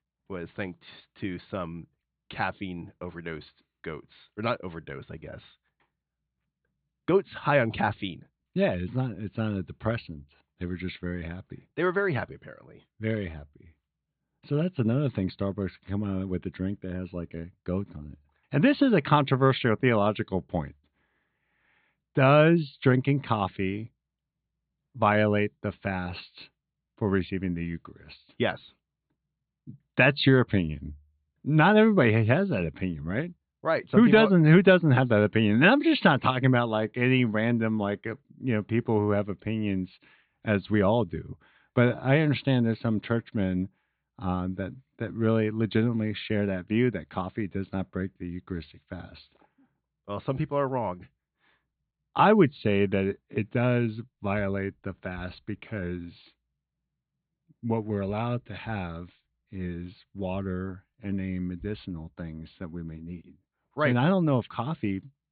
was thanks to some caffeine overdosed goats or not overdosed i guess goats high on caffeine yeah it's not it's not a depressant they were just very happy they were very happy apparently very happy so that's another thing starbucks can come out with a drink that has like a goat on it and this is a controversial theological point does drinking coffee Violate the fast for receiving the Eucharist. Yes, that's your opinion. Not everybody has that opinion, right? Right. Something who doesn't? About- who doesn't have that opinion? And I'm just not talking about like any random, like uh, you know, people who have opinions, as we all do. But I understand there's some churchmen uh, that that really legitimately share that view that coffee does not break the Eucharistic fast. Well, some people are wrong. I would say that it does violate the fast because what we're allowed to have is water and any medicinal things that we may need. Right. And I don't know if coffee,